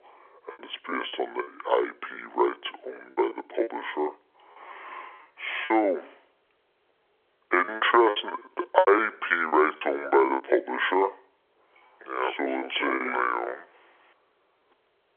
and it's based on the ip rights owned by the publisher so interesting the ip rights owned by the publisher yeah so, so it's a my own